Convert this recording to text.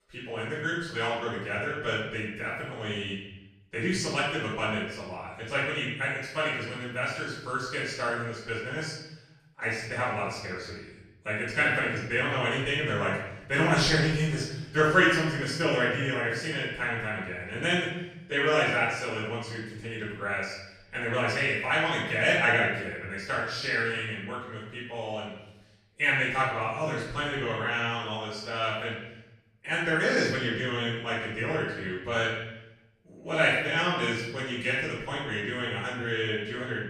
people in the group so they all grow together. But they definitely they do selective abundance a lot. It's like when you it's funny because when investors first get started in this business, I they have a lot of scarcity. Like it's kind of funny because they don't know anything and they're like they don't want to share anything because they're afraid someone's gonna steal their idea. Like I've seen it time and time again. And then they realize that's silly the ones who continue to progress and they realize hey if i want to get i got to give and they start sharing and working with people and and they talk about oh there's plenty to go around and all this stuff and and there is when you're doing like a deal or two but what i found is when you get to the point where you're doing 100 200